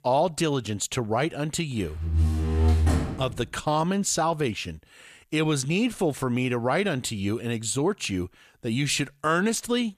all diligence to write unto you of the common salvation, it was needful for me to write unto you and exhort you that you should earnestly